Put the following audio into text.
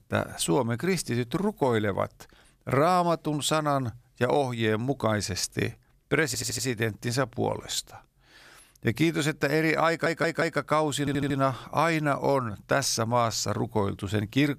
Suomen kristityt rukoilevat raamatun sanan ja ohjeen mukaisesti presidenttinsä puolesta. Ja kiitos, että eri aikakausina aina on tässä maassa rukoiltu sen